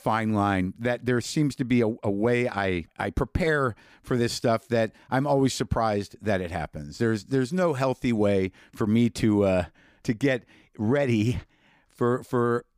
fine line. That there seems to be a, a way I, I prepare for this stuff that I'm always surprised that it happens. There's there's no healthy way for me to uh, to get ready. For, for